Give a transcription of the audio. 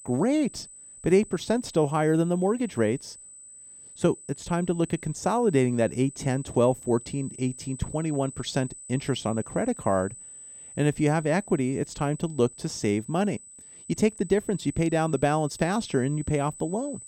great, but 8% still higher than the mortgage rates. So it's time to look at consolidating that 8, 10, 12, 14, 18, 21% interest on a credit card. And if you have equity, it's time to look to save money. You take the difference, you pay down the balance faster and you pay off the loan.